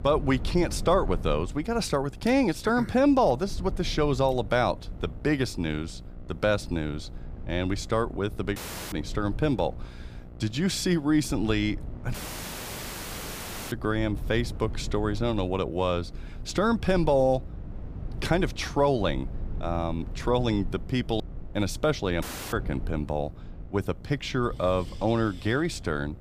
But we can't start with those. We got to start with the King. It's Stern Pinball. This is what the show is all about: the biggest news, the best news, and we start with the biggest company, Stern Pinball. Did you see recently? I Instagram, Facebook stories. I don't know what it was. Stern Pinball, kind of trolling, um, trolling the people and especially American pinball with a picture of owner Gary Stern